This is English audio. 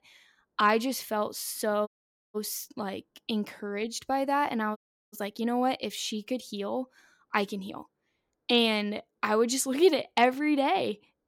I just felt so like encouraged by that. And I was like, you know what? If she could heal, I can heal. And I would just look at it every day.